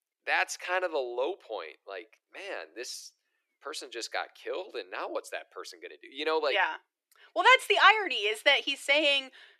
that's kind of the low point. Like, man, this person just got killed and now what's that person going to do? You know, like, yeah. Well, that's the irony is that he's saying,